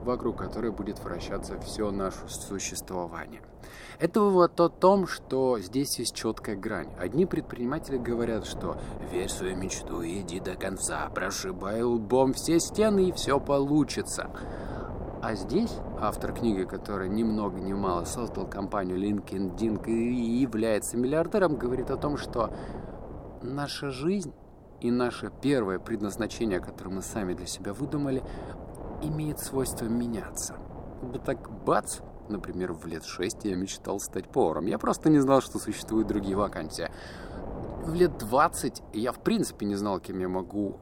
вокруг которой будет вращаться все наше существование. Это вот о том, что здесь есть четкая грань. Одни предприниматели говорят, что «Верь в свою мечту иди до конца, прошибай лбом все стены и все получится». А здесь автор книги, которая ни много ни мало создал компанию LinkedIn и является миллиардером, говорит о том, что наша жизнь и наше первое предназначение, которое мы сами для себя выдумали, имеет свойство меняться. Вот так бац! Например, в лет шесть я мечтал стать поваром. Я просто не знал, что существуют другие вакансии. В лет 20 я, в принципе, не знал, кем я могу